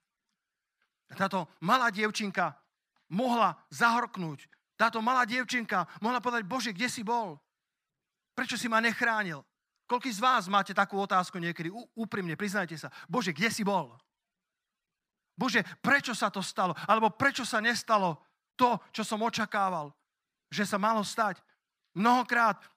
Táto malá dievčinka mohla zahrknúť, táto malá dievčinka mohla povedať, Bože, kde si bol? Prečo si ma nechránil? Koľko z vás máte takú otázku niekedy? Úprimne priznajte sa, Bože, kde si bol? Bože, prečo sa to stalo? Alebo prečo sa nestalo to, čo som očakával, že sa malo stať? Mnohokrát